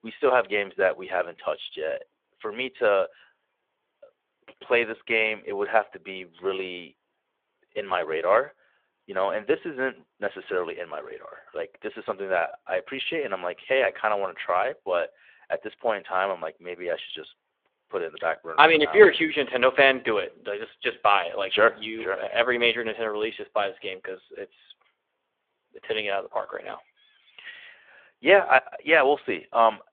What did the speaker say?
we still have games that we haven't touched yet for me to play this game, it would have to be really in my radar, you know, and this isn't necessarily in my radar. Like this is something that I appreciate and I'm like, hey, I kind of want to try, but at this point in time, I'm like, maybe I should just put it in the back burner I mean, if now. you're a huge Nintendo fan, do it. Just just buy it. Like sure, you sure. every major Nintendo release, just buy this game because it's it's hitting it out of the park right now. Yeah. I yeah, we'll see. Um